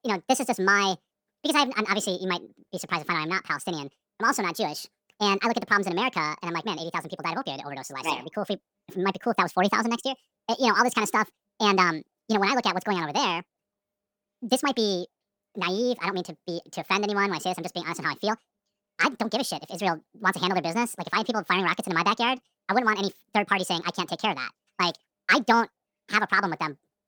you know this is just my because I have I'm, obviously you might be surprised to find out I am not Palestinian. I'm also not Jewish and I look at the problems in America and I'm like man 80,000 people died of opioid overdoses last right. year. It'd be cool if we if it might be cool if that was 40,000 next year. It, you know, all this kind of stuff and um you know when I look at what's going on over there this might be naive, I don't mean to be to offend anyone when I say this. I'm just being honest on how I feel. I don't give a shit if Israel wants to handle their business like if i had people firing rockets into my backyard i wouldn't want any f- third party saying i can't take care of that like i don't have a problem with them